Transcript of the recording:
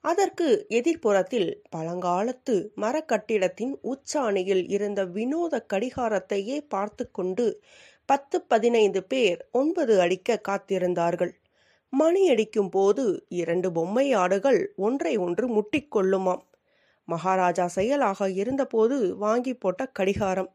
அதற்கு எதிர்ப்புறத்தில் பழங்காலத்து மரக்கட்டிடத்தின் உச்சாணியில் இருந்த வினோத கடிகாரத்தையே பார்த்து கொண்டு பத்து பதினைந்து பேர் ஒன்பது அடிக்க காத்திருந்தார்கள் அடிக்கும் போது இரண்டு பொம்மை ஆடுகள் ஒன்றை ஒன்று முட்டிக்கொள்ளுமாம் மகாராஜா செயலாக இருந்தபோது வாங்கி போட்ட கடிகாரம்